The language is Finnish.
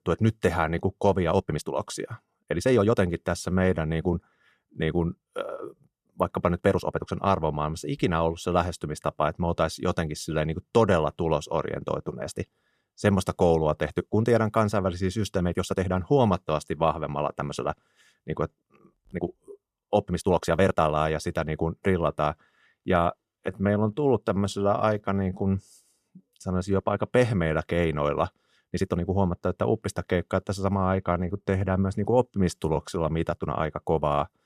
että nyt tehdään niinku kovia oppimistuloksia. Eli se ei ole jotenkin tässä meidän niinku, niinku, vaikkapa nyt perusopetuksen arvomaailmassa ikinä ollut se lähestymistapa, että me oltaisiin jotenkin niinku todella tulosorientoituneesti semmoista koulua tehty, kun tiedän kansainvälisiä systeemeitä, jossa tehdään huomattavasti vahvemmalla tämmöisellä niinku, et, niinku oppimistuloksia vertaillaan ja sitä niinku, että Meillä on tullut tämmöisellä aika. Niinku, sanoisin jopa aika pehmeillä keinoilla, niin sitten on niinku huomattu, että uppista keikkaa tässä samaan aikaan niinku tehdään myös niinku oppimistuloksilla mitattuna aika kovaa,